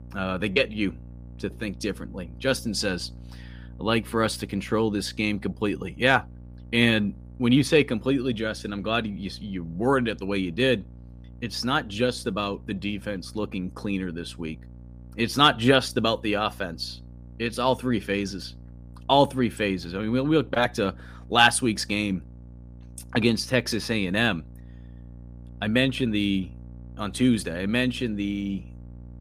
uh, they get you to think differently justin says I'd like for us to control this game completely yeah and when you say completely, Justin, I'm glad you you worded it the way you did. It's not just about the defense looking cleaner this week. It's not just about the offense. It's all three phases, all three phases. I mean, we we look back to last week's game against Texas A&M. I mentioned the on Tuesday. I mentioned the